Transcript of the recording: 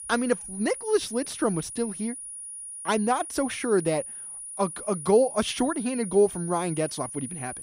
I mean, if Nicholas Lidstrom was still here, I'm not so sure that a a goal, a short-handed goal from Ryan Getzloff would even